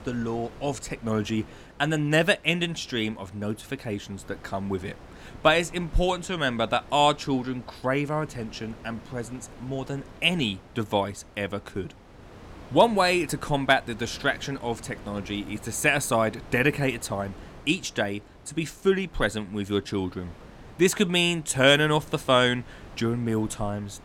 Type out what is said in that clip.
the law of technology and the never-ending stream of notifications that come with it but it's important to remember that our children crave our attention and presence more than any device ever could one way to combat the distraction of technology is to set aside dedicated time each day to be fully present with your children. This could mean turning off the phone during meal times,